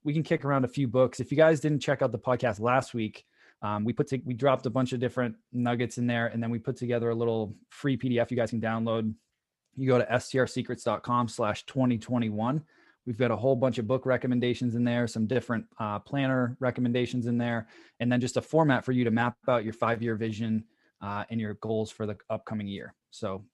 we can kick around a few books. If you guys didn't check out the podcast last week, um, we put te- we dropped a bunch of different nuggets in there, and then we put together a little free PDF you guys can download. You go to strsecrets.com slash 2021. We've got a whole bunch of book recommendations in there, some different uh, planner recommendations in there, and then just a format for you to map out your five year vision uh, and your goals for the upcoming year. So